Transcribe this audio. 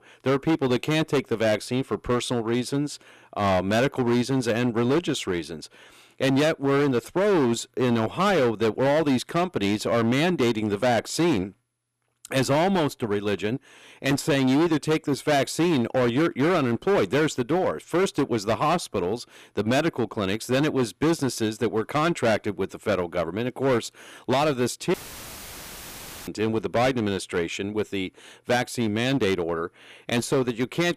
there are people that can't take the vaccine for personal reasons, uh, medical reasons, and religious reasons. And yet we're in the throes in Ohio that where all these companies are mandating the vaccine. As almost a religion, and saying you either take this vaccine or you're you're unemployed. There's the door. First, it was the hospitals, the medical clinics. Then it was businesses that were contracted with the federal government. Of course, a lot of this tyranny Washington with the Biden administration, with the vaccine mandate order, and so that you